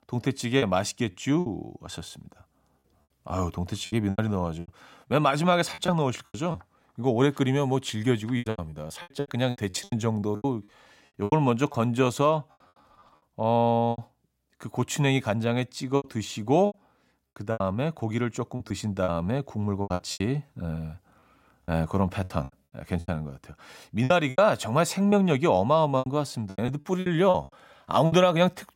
동태찌개 맛있겠쥬? 왔었습니다. 아유, 동태찌개 미나리 넣어야죠. 맨 마지막에 살짝 넣으실 거죠? 이거 오래 끓이면 뭐 질겨지고 이상합니다. 살짝 그냥 데치는 정도로, 요걸 먼저 건져서, 어, 그 고추냉이 간장에 찍어 드시고, 그다음에 고기를 조금 드신 다음에 국물과 같이 에~ 에~ 그런 패턴 괜찮은 것 같아요 미나리가 정말 생명력이 어마어마한 것 같습니다 얘네들 뿌리를요 아무 데나 그냥